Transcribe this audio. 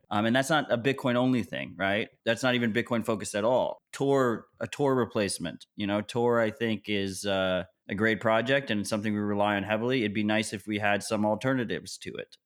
um, and that's not a Bitcoin only thing, right? That's not even Bitcoin focused at all. Tor, a Tor replacement, you know, Tor, I think, is uh, a great project and something we rely on heavily. It'd be nice if we had some alternatives to it.